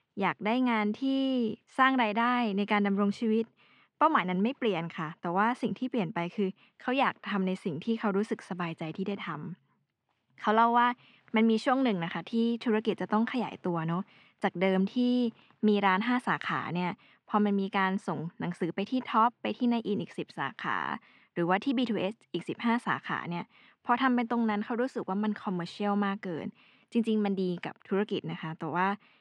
ยากได้งานที่สร้างรายได้ในการดํารงชีวิตเป้าหมายนั้นไม่เปลี่ยนค่ะแต่ว่าสิ่งที่เปลี่ยนไปคือเขาอยากทําในสิ่งที่เขารู้สึกสบายใจที่ได้ทาเขาเล่าว่ามันมีช่วงหนึ่งนะคะที่ธุรกิจจะต้องขยายตัวเนาะจากเดิมที่มีร้าน5สาขาเนี่ยพอมันมีการส่งหนังสือไปที่ท็อปไปที่ในอินอีก10สาขาหรือว่าที่ B2S อีก15สาขาเนี่ยพอทาไปตรงนั้นเขารู้สึกว่ามัน commercial มากเกินจริงๆมันดีกับธุรกิจนะคะแต่ว่า